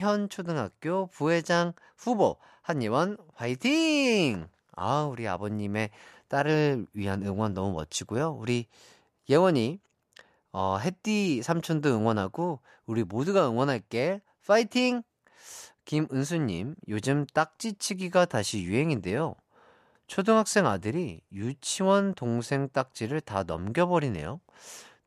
부회장 후보, 한예원 화이팅! 아, 우리 아버님의 딸을 위한 응원 너무 멋지고요. 우리 예원이, 어, 햇띠 삼촌도 응원하고, 우리 모두가 응원할게. 파이팅! 김은수님, 요즘 딱지 치기가 다시 유행인데요. 초등학생 아들이 유치원 동생 딱지를 다 넘겨버리네요.